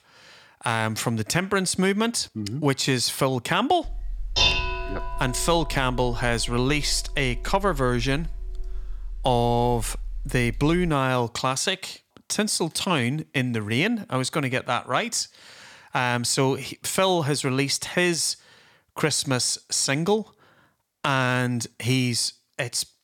um, from the temperance movement, mm-hmm. which is Phil Campbell. Yep. And Phil Campbell has released a cover version of the Blue Nile classic, Tinsel Town in the Rain. I was going to get that right. Um, so, he, Phil has released his Christmas single. And he's it's